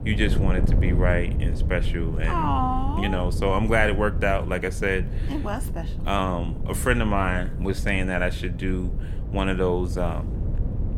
you just want it to be right and special and Aww. you know so i'm glad it worked out like i said it was special um, a friend of mine was saying that i should do one of those um,